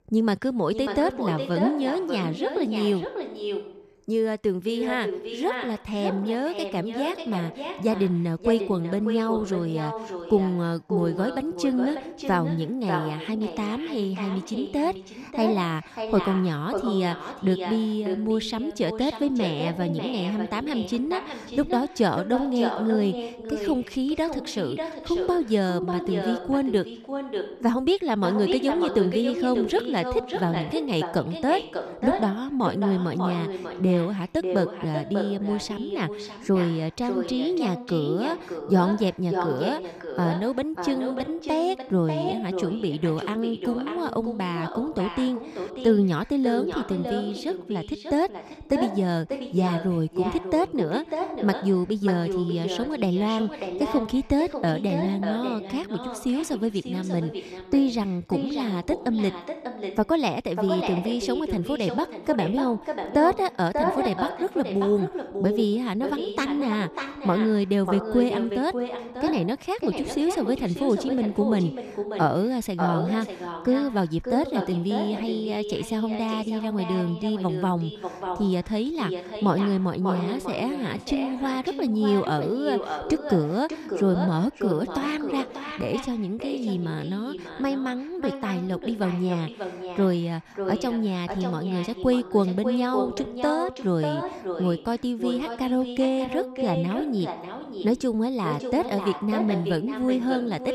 nhưng mà cứ mỗi tới tết là vẫn nhớ nhà rất là nhiều như Tường Vi ha, rất là thèm nhớ cái cảm giác mà gia đình quây quần bên nhau rồi cùng ngồi gói bánh trưng vào những ngày 28 hay 29 Tết. Hay là hồi còn nhỏ thì được đi mua sắm chợ Tết với mẹ vào những ngày 28, 29. Lúc đó chợ đông nghẹt người, cái không khí đó thực sự không bao giờ mà Tường Vi quên được. Và không biết là mọi người có giống như Tường Vi hay không, rất là thích vào những cái ngày cận Tết lúc đó mọi người mọi nhà đều hả tất bật đi mua sắm nè rồi trang trí nhà cửa dọn dẹp nhà cửa nấu bánh trưng bánh tét rồi hả chuẩn bị đồ ăn cúng ông bà cúng tổ tiên từ nhỏ tới lớn thì tường vi rất là thích tết tới bây giờ già rồi cũng thích tết nữa mặc dù bây giờ thì sống ở đài loan cái không khí tết ở đài loan nó khác một chút xíu so với việt nam mình tuy rằng cũng là tết âm lịch và có lẽ tại vì Thường Vi sống ở thành phố Đài Bắc, các bạn biết không, Tết ở thành phố Đài Bắc rất là buồn. Bởi vì nó vắng tanh nè, à. mọi người đều về quê ăn Tết cái này nó khác một chút xíu so với thành phố Hồ Chí Minh của mình ở Sài Gòn ha cứ vào dịp Tết là tường vi hay chạy xe Honda đi ra ngoài đường đi vòng vòng thì thấy là mọi người mọi nhà sẽ trưng hoa rất là nhiều ở trước cửa rồi mở cửa toang ra để cho những cái gì mà nó may mắn rồi tài lộc đi vào nhà rồi ở trong nhà thì mọi người sẽ quây quần bên nhau chúc tết rồi ngồi coi TV hát karaoke rất là náo nhiệt Nói chung là Tết ở Việt Nam mình vẫn vui hơn là